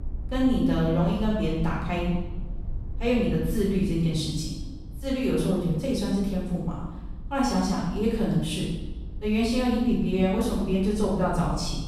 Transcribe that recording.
跟你的容易跟别人打开，还有你的自律这件事情。自律有时候我觉得这也算是天赋吗？后来想想，也可能是，的原因是因为你比别人，为什么别人就做不到早起